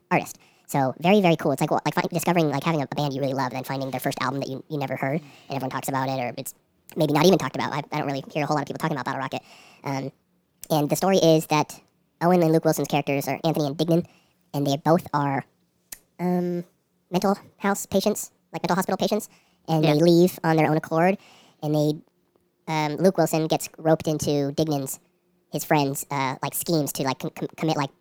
artist. So very, very cool. It's like, well, like find, discovering, like having a, a band you really love and then finding their first album that you, you never heard and everyone talks about it or it's maybe not even talked about. I, I don't really hear a whole lot of people talking about bottle rocket. Um, and the story is that Owen and Luke Wilson's characters are Anthony and Dignan and they both are, um, mental house patients, like mental hospital patients and yeah. they leave on their own accord and they, um, Luke Wilson gets roped into Dignan's, his friend's, uh, like schemes to like con- com- commit like